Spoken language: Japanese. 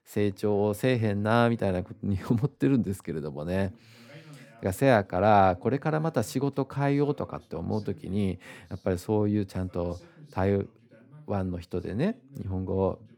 だからせやからこれからまた仕事変えようとかって思うときにやっぱりそういうちゃんと台湾の人でね日本語